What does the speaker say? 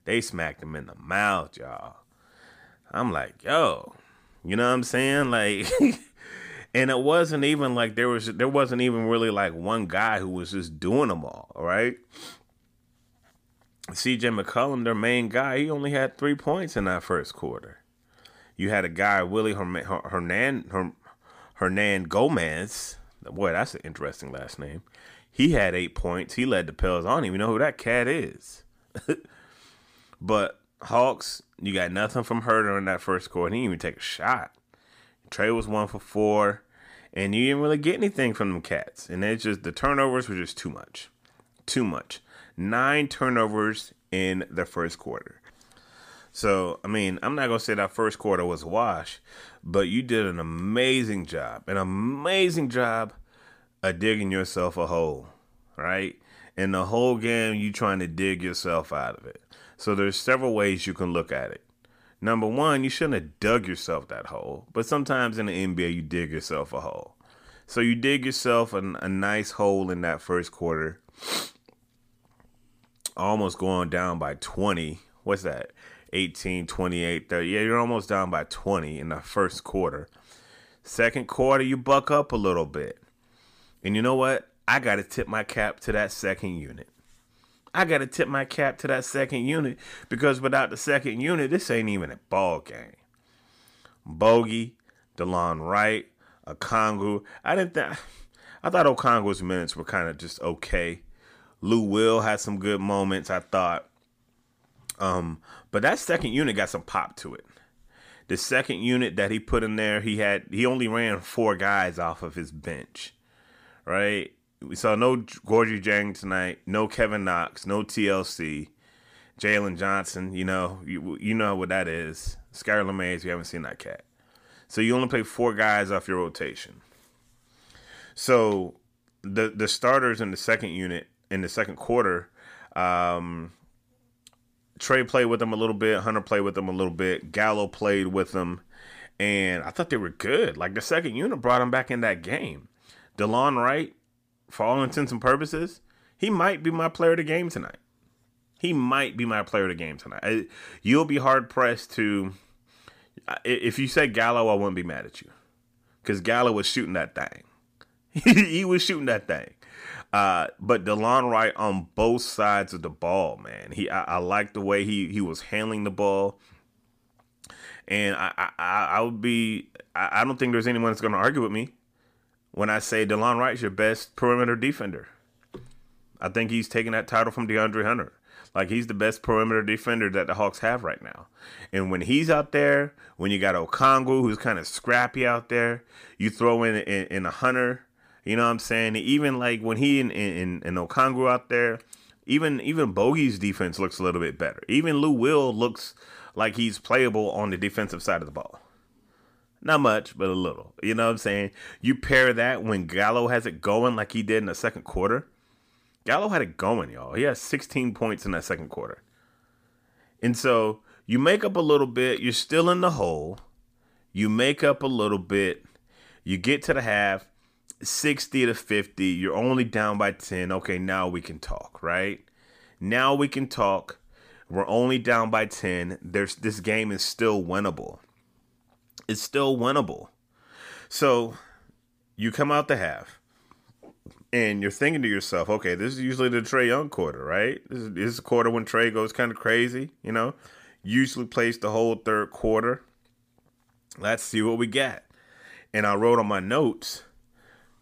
They smacked him in the mouth, y'all. I'm like, yo, you know what I'm saying? Like, And it wasn't even like there was there wasn't even really like one guy who was just doing them all. All right. CJ McCullum, their main guy, he only had three points in that first quarter. You had a guy, Willie Herm- Her- Hernan, Her- Hernan Gomez. Boy, that's an interesting last name. He had eight points. He led the pels I don't even know who that cat is. but Hawks, you got nothing from her during that first quarter. He didn't even take a shot. Trey was one for four. And you didn't really get anything from them cats. And it's just the turnovers were just too much. Too much. Nine turnovers in the first quarter. So, I mean, I'm not going to say that first quarter was a wash. But you did an amazing job. An amazing job. A digging yourself a hole right in the whole game you trying to dig yourself out of it so there's several ways you can look at it number one you shouldn't have dug yourself that hole but sometimes in the nba you dig yourself a hole so you dig yourself a, a nice hole in that first quarter almost going down by 20 what's that 18 28 30 yeah you're almost down by 20 in the first quarter second quarter you buck up a little bit and you know what? I gotta tip my cap to that second unit. I gotta tip my cap to that second unit because without the second unit, this ain't even a ball game. Bogey, Delon Wright, Okongu. I didn't. Th- I thought Okongu's minutes were kind of just okay. Lou Will had some good moments. I thought. Um, but that second unit got some pop to it. The second unit that he put in there, he had. He only ran four guys off of his bench. Right, we saw no Gorgie Jang tonight, no Kevin Knox, no TLC, Jalen Johnson. You know, you, you know what that is. Scarlett Mays, you haven't seen that cat. So, you only play four guys off your rotation. So, the, the starters in the second unit in the second quarter um, Trey played with them a little bit, Hunter played with them a little bit, Gallo played with them, and I thought they were good. Like, the second unit brought them back in that game. DeLon Wright, for all intents and purposes, he might be my player of the game tonight. He might be my player of the game tonight. I, you'll be hard pressed to, if you say Gallo, I wouldn't be mad at you. Because Gallo was shooting that thing. he was shooting that thing. Uh, but DeLon Wright on both sides of the ball, man. He, I, I like the way he, he was handling the ball. And I, I, I would be, I, I don't think there's anyone that's going to argue with me. When I say Delon Wright's your best perimeter defender, I think he's taking that title from DeAndre Hunter. Like he's the best perimeter defender that the Hawks have right now. And when he's out there, when you got okongu who's kind of scrappy out there, you throw in, in in a Hunter. You know what I'm saying? Even like when he and and are out there, even even Bogey's defense looks a little bit better. Even Lou Will looks like he's playable on the defensive side of the ball not much but a little you know what I'm saying you pair that when Gallo has it going like he did in the second quarter Gallo had it going y'all he has 16 points in that second quarter and so you make up a little bit you're still in the hole you make up a little bit you get to the half 60 to 50 you're only down by 10 okay now we can talk right now we can talk we're only down by 10 there's this game is still winnable. It's still winnable, so you come out the half, and you're thinking to yourself, okay, this is usually the Trey Young quarter, right? This is a quarter when Trey goes kind of crazy, you know. Usually place the whole third quarter. Let's see what we get. And I wrote on my notes